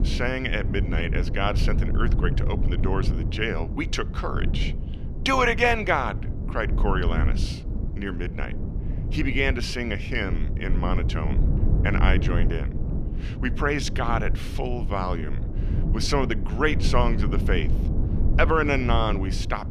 sang at midnight as God sent an earthquake to open the doors of the jail, we took courage. Do it again, God! cried Coriolanus near midnight. He began to sing a hymn in monotone, and I joined in. We praised God at full volume with some of the great songs of the faith. Ever and anon we